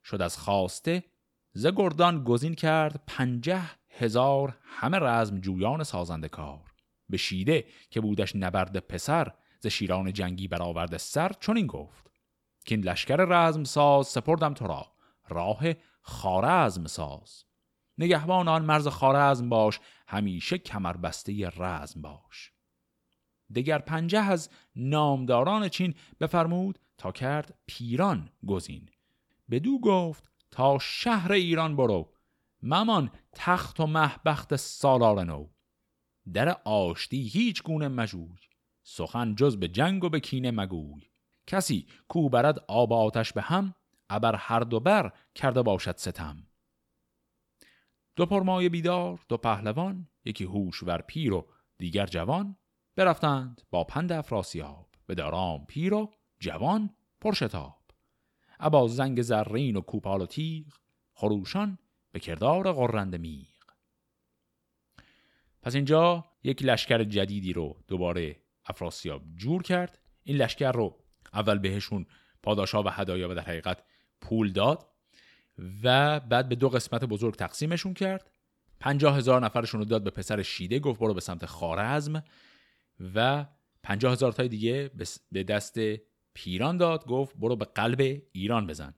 شد از خاسته ز گردان گزین کرد پنجه هزار همه رزم جویان سازنده کار به شیده که بودش نبرد پسر ز شیران جنگی برآورد سر چون این گفت که این لشکر رزم ساز سپردم تو را راه خارزم ساز نگهبان آن مرز خارزم باش همیشه کمر بسته رزم باش دگر پنجه از نامداران چین بفرمود تا کرد پیران گزین به دو گفت تا شهر ایران برو ممان تخت و محبخت سالار نو در آشتی هیچ گونه مجوی سخن جز به جنگ و به کینه مگوی کسی کو برد آب آتش به هم ابر هر دو بر کرده باشد ستم دو پرمای بیدار دو پهلوان یکی هوش ور پیر و دیگر جوان برفتند با پند افراسیاب به دارام پیر و جوان پرشتاب ابا زنگ زرین و کوپال و تیغ خروشان به کردار غرند میق پس اینجا یک لشکر جدیدی رو دوباره افراسیاب جور کرد این لشکر رو اول بهشون پاداشا و هدایا و در حقیقت پول داد و بعد به دو قسمت بزرگ تقسیمشون کرد پنجاه هزار نفرشون رو داد به پسر شیده گفت برو به سمت خارزم و پنجه هزار تای دیگه به دست پیران داد گفت برو به قلب ایران بزن